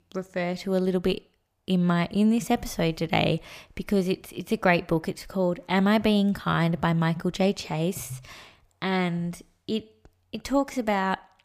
refer to a little bit in my in this episode today because it's it's a great book it's called am i being kind by michael j chase and it it talks about